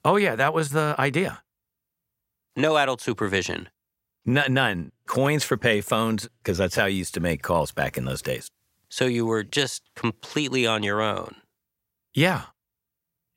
oh yeah that was the idea no adult supervision N- none coins for pay phones because that's how you used to make calls back in those days so you were just completely on your own yeah